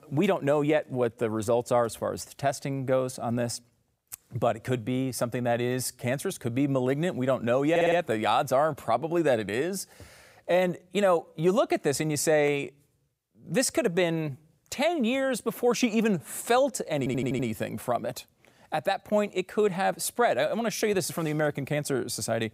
we don't know yet what the results are as far as the testing goes on this but it could be something that is cancerous could be malignant we don't know yet the odds are probably that it is and you know you look at this and you say this could have been 10 years before she even felt anything from it at that point, it could have spread. I, I want to show you this from the American Cancer Society.